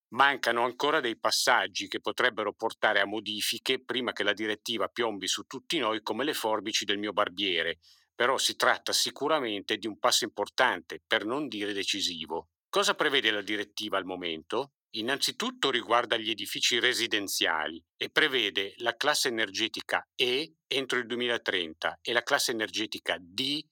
Mancano ancora dei passaggi che potrebbero portare a modifiche prima che la direttiva piombi su tutti noi come le forbici del mio barbiere però si tratta sicuramente di un passo importante, per non dire decisivo. Cosa prevede la direttiva al momento? Innanzitutto riguarda gli edifici residenziali e prevede la classe energetica E entro il 2030 e la classe energetica D